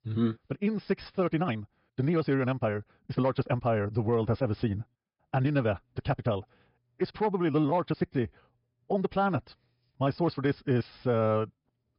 Mm-hmm. But in 639, the Neo Assyrian Empire is the largest empire the world has ever seen. And Nineveh, the capital, is probably the largest city. On the planet. My source for this is